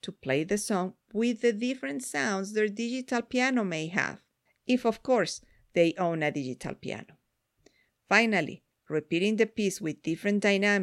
to play the song with the different sounds their digital piano may have, if of course they own a digital piano. Finally, repeating the piece with different